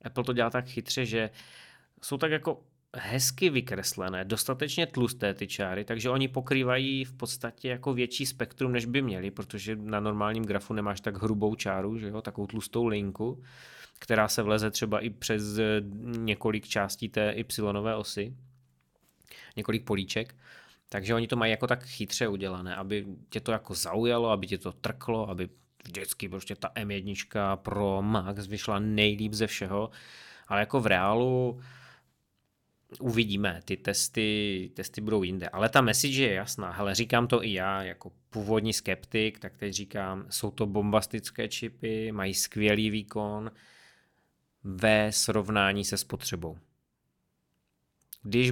Apple to dělá tak chytře, že jsou tak jako hezky vykreslené, dostatečně tlusté ty čáry, takže oni pokrývají v podstatě jako větší spektrum, než by měli, protože na normálním grafu nemáš tak hrubou čáru, že jo, takovou tlustou linku která se vleze třeba i přes několik částí té y osy, několik políček. Takže oni to mají jako tak chytře udělané, aby tě to jako zaujalo, aby tě to trklo, aby vždycky prostě ta M1 pro Max vyšla nejlíp ze všeho. Ale jako v reálu uvidíme, ty testy, testy budou jinde. Ale ta message je jasná. Hele, říkám to i já, jako původní skeptik, tak teď říkám, jsou to bombastické čipy, mají skvělý výkon ve srovnání se spotřebou. Když,